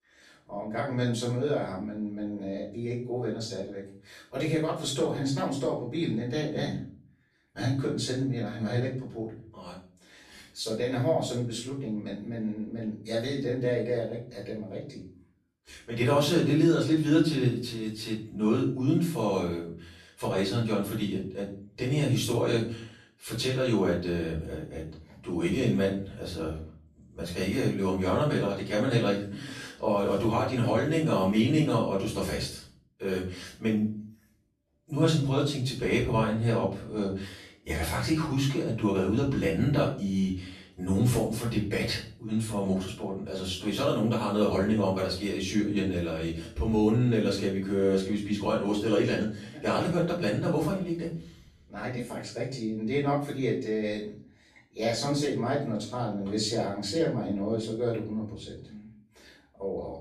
Og en gang imellem så møder jeg ham, men, men, vi er ikke gode venner stadigvæk. Og det kan jeg godt forstå, hans navn står på bilen den dag i dag. Men mm. han har ikke kørt en centimeter, han var heller ikke på podiet. Nej. Så den er hård sådan en beslutning, men, men, men jeg ved den dag i dag, at den var rigtig. Men det der også, det leder os lidt videre til, til, til noget uden for, øh, for raceren, John. Fordi at, at den her historie fortæller jo, at, øh, at, at du er ikke er en mand. Altså, man skal ikke løbe om hjørner med dig, og det kan man heller ikke. Og, og du har dine holdninger og meninger, og du står fast. Øh, men... Nu har jeg sådan prøvet at tænke tilbage på vejen herop. Jeg kan faktisk ikke huske, at du har været ude og blande dig i nogen form for debat uden for motorsporten. Altså, så er der nogen, der har noget holdning om, hvad der sker i Syrien, eller på månen, eller skal vi, køre, skal vi spise grøn ost, eller et eller andet. Jeg har aldrig hørt dig blande dig. Hvorfor egentlig det? Nej, det er faktisk rigtigt. Det er nok fordi, at jeg ja, er sådan set meget neutral, men hvis jeg arrangerer mig i noget, så gør det 100 procent Og.